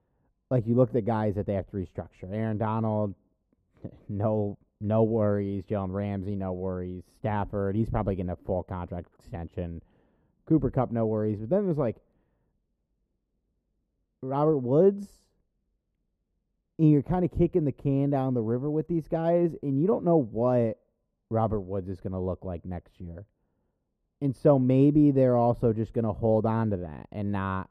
like you look at the guys that they have to restructure. Aaron Donald, no no worries. Jalen Ramsey, no worries, Stafford, he's probably getting a full contract extension. Cooper Cup, no worries. But then there's like Robert Woods and you're kinda of kicking the can down the river with these guys and you don't know what Robert Woods is gonna look like next year and so maybe they're also just going to hold on to that and not